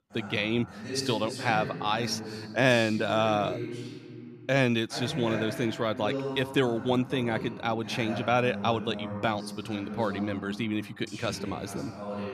the game still don't have ice and uh and it's just one of those things where i'd like if there were one thing i could i would change about it i would let you bounce between the party members even if you couldn't customize them